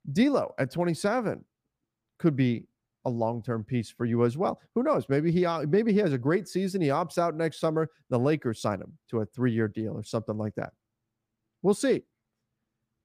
Dilo at 27 could be a long term piece for you as well. Who knows? Maybe he Maybe he has a great season. He opts out next summer. The Lakers sign him to a three year deal or something like that. We'll see.